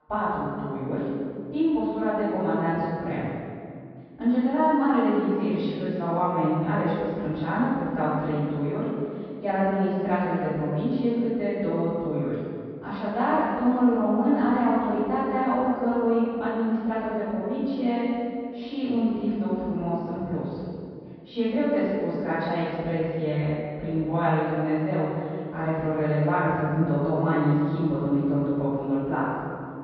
patru tuiuri din postura de comandant suprem. În general, marele vizir și câțiva oameni aleși pe sprânceană purtau trei tuiuri, iar administratorii de provincie câte două tuiuri. Așadar, domnul român are autoritatea oricărui administrator de provincie și un titlu frumos în plus. Și e greu de spus că acea expresie prin voia lui Dumnezeu are vreo relevanță când otomanii schimbă domnitor după bunul plac.